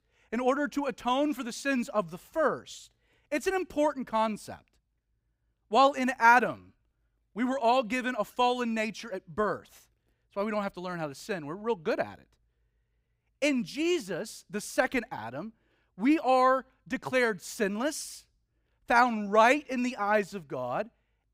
in order to atone for the sins of the first, it's an important concept. While in Adam, we were all given a fallen nature at birth, that's why we don't have to learn how to sin, we're real good at it. In Jesus, the second Adam, we are declared sinless. Found right in the eyes of God